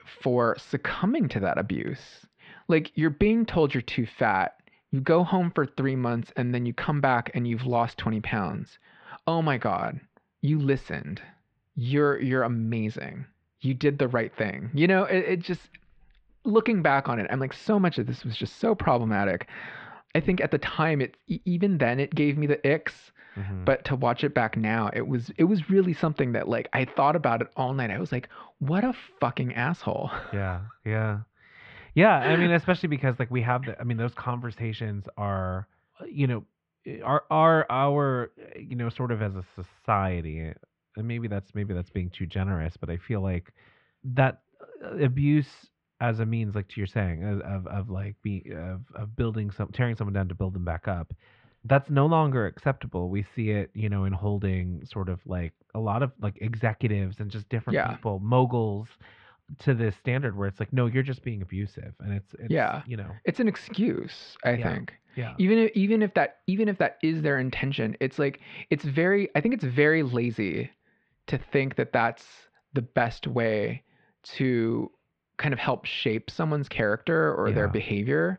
for succumbing to that abuse like you're being told you're too fat you go home for three months and then you come back and you've lost 20 pounds oh my god you listened you're you're amazing you did the right thing you know it, it just looking back on it i'm like so much of this was just so problematic I think at the time it even then it gave me the icks mm-hmm. but to watch it back now it was it was really something that like I thought about it all night I was like what a fucking asshole Yeah yeah Yeah I mean especially because like we have the I mean those conversations are you know are our you know sort of as a society and maybe that's maybe that's being too generous but I feel like that abuse as a means, like to your saying, of of, of like be of, of building some tearing someone down to build them back up, that's no longer acceptable. We see it, you know, in holding sort of like a lot of like executives and just different yeah. people moguls to this standard where it's like, no, you're just being abusive, and it's, it's yeah, you know, it's an excuse. I yeah. think yeah, even if, even if that even if that is their intention, it's like it's very I think it's very lazy to think that that's the best way to kind of help shape someone's character or yeah. their behavior